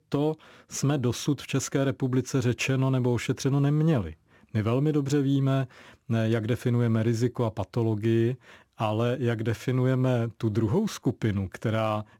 to jsme dosud v České republice řečeno nebo ošetřeno neměli. My velmi dobře víme, jak definujeme riziko a patologii. Ale jak definujeme tu druhou skupinu, která